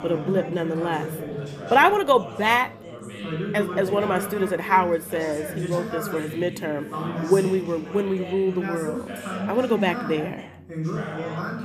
a blip nonetheless. But I want to go back as as one of my students at Howard says, he wrote this for his midterm when we were, when we ruled the world. I wanna go back there.